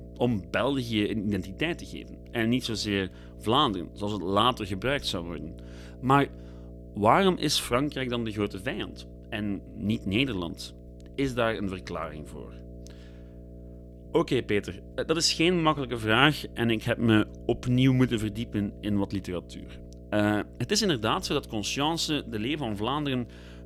Om België een identiteit te geven. En niet zozeer Vlaanderen, zoals het later gebruikt zou worden. Maar waarom is Frankrijk dan de grote vijand? En niet Nederland? Is daar een verklaring voor? Oké, okay, Peter, dat is geen makkelijke vraag. En ik heb me opnieuw moeten verdiepen in wat literatuur. Uh, het is inderdaad zo dat Conscience de leven van Vlaanderen